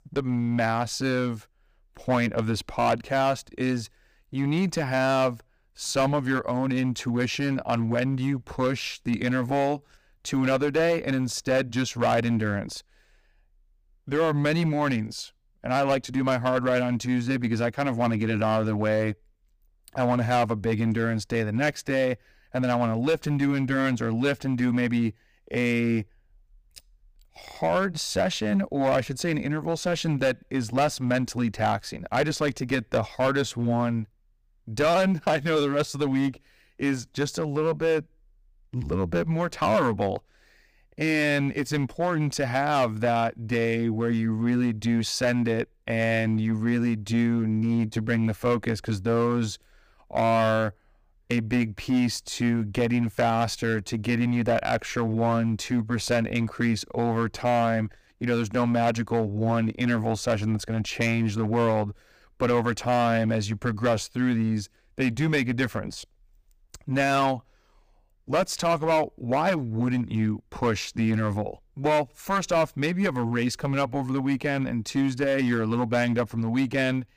the massive point of this podcast is you need to have some of your own intuition on when do you push the interval to another day and instead just ride endurance. There are many mornings and i like to do my hard ride on tuesday because i kind of want to get it out of the way i want to have a big endurance day the next day and then i want to lift and do endurance or lift and do maybe a hard session or i should say an interval session that is less mentally taxing i just like to get the hardest one done i know the rest of the week is just a little bit a little bit more tolerable and it's important to have that day where you really do send it and you really do need to bring the focus because those are a big piece to getting faster, to getting you that extra one, 2% increase over time. You know, there's no magical one interval session that's going to change the world. But over time, as you progress through these, they do make a difference. Now, let's talk about why wouldn't you push the interval well first off maybe you have a race coming up over the weekend and tuesday you're a little banged up from the weekend